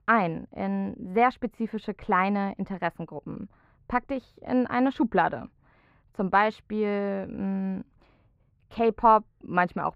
ein in sehr spezifische kleine Interessengruppen. Pack dich in eine Schublade. Zum Beispiel mh, K-Pop, manchmal